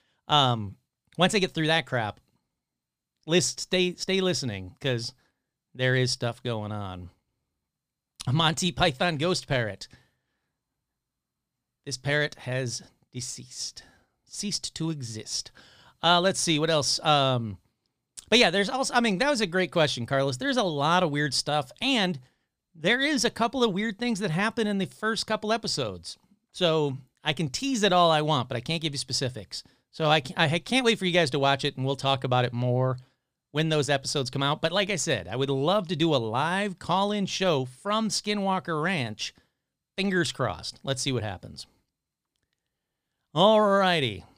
Um, once I get through that crap, list stay stay listening because there is stuff going on. A Monty Python ghost parrot. This parrot has deceased. Ceased to exist. Uh, let's see what else. Um, but yeah, there's also, I mean, that was a great question, Carlos. There's a lot of weird stuff, and there is a couple of weird things that happen in the first couple episodes. So I can tease it all I want, but I can't give you specifics. So I, can, I can't wait for you guys to watch it, and we'll talk about it more when those episodes come out. But like I said, I would love to do a live call in show from Skinwalker Ranch. Fingers crossed. Let's see what happens. All righty.